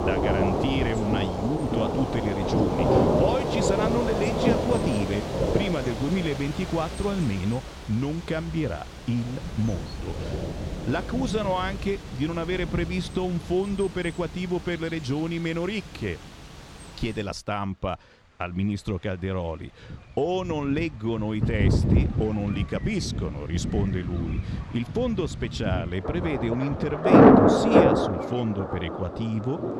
da garantire un aiuto a tutte le regioni. Poi ci saranno le leggi attuative. Prima del 2024 almeno non cambierà il mondo. L'accusano anche di non avere previsto un fondo per equativo per le regioni meno ricche. Chiede la stampa. Al ministro Calderoli, o non leggono i testi o non li capiscono, risponde lui. Il fondo speciale prevede un intervento sia sul fondo perequativo